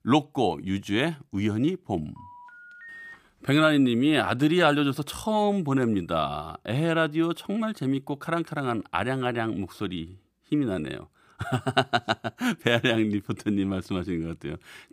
로꼬, 유주의 우연히 봄. 백나니 님이 아들이 알려줘서 처음 보냅니다. 에헤라디오 정말 재밌고 카랑카랑한 아량아량 목소리 힘이 나네요. 배아량 리포터님 말씀하신 것 같아요.